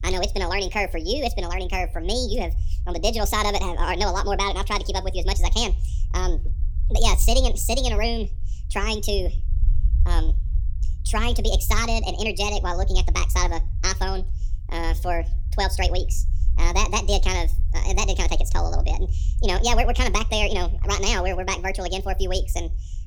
I know it's been a learning curve for you. It's been a learning curve for me. You have on the digital side of it have or know a lot more about it. And I've tried to keep up with you as much as I can. Um but yeah, sitting in sitting in a room trying to um trying to be excited and energetic while looking at the back side of a iPhone. Uh, for 12 straight weeks uh, that that did kind of uh, that did kind of take its toll a little bit and you know yeah we're, we're kind of back there you know right now we're, we're back virtual again for a few weeks and